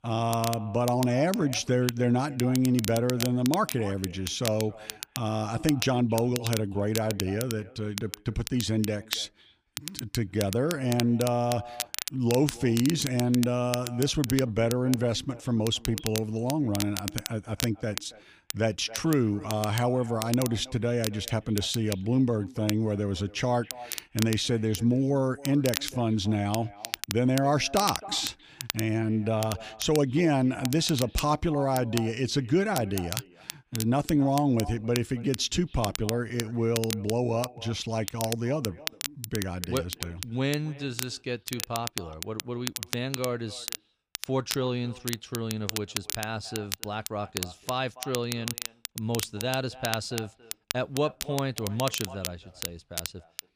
but on average, they're they're not doing any better than the market averages. So uh, I think John Bogle had a great idea that uh, to, to put these indexes t- together and. Uh, low fees and uh, this would be a better investment for most people over the long run and i, th- I think that's, that's true uh, however i noticed today i just happened to see a bloomberg thing where there was a chart and they said there's more index funds now than there are stocks and uh, so again this is a popular idea it's a good idea there's nothing wrong with it but if it gets too popular it will blow up just like all the other Big ideas what, too. When does this get too popular? What what we Vanguard is four trillion, three trillion of which is passive. BlackRock is five trillion, most of that is passive. At what point, or much of that, I should say, is passive.